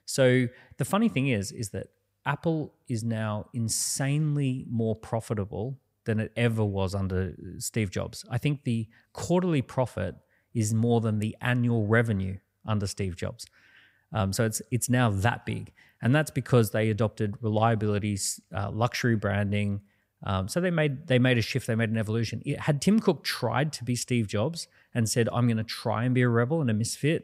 so the funny thing is is that apple is now insanely more profitable than it ever was under steve jobs i think the quarterly profit is more than the annual revenue under steve jobs um, so it's it's now that big and that's because they adopted reliability uh, luxury branding um, so they made they made a shift they made an evolution it, had tim cook tried to be steve jobs and said i'm going to try and be a rebel and a misfit